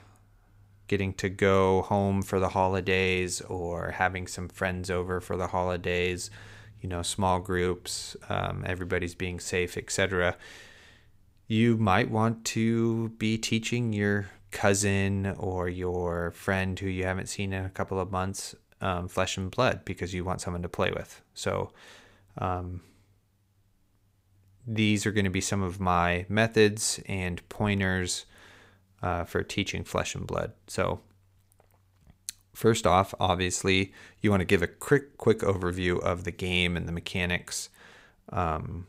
getting to go home for the holidays or having some friends over for the holidays you know small groups um, everybody's being safe etc you might want to be teaching your Cousin or your friend who you haven't seen in a couple of months, um, flesh and blood, because you want someone to play with. So, um, these are going to be some of my methods and pointers uh, for teaching flesh and blood. So, first off, obviously you want to give a quick quick overview of the game and the mechanics, um,